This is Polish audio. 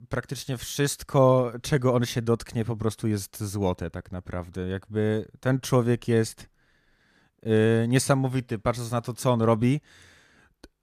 praktycznie wszystko, czego on się dotknie po prostu jest złote tak naprawdę. Jakby ten człowiek jest y, niesamowity patrząc na to, co on robi.